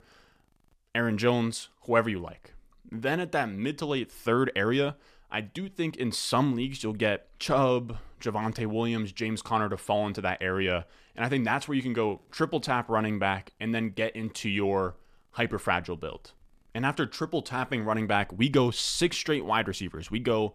Aaron Jones, whoever you like. Then, at that mid to late third area, I do think in some leagues, you'll get Chubb. Javante Williams, James Conner to fall into that area. And I think that's where you can go triple tap running back and then get into your hyper fragile build. And after triple tapping running back, we go six straight wide receivers. We go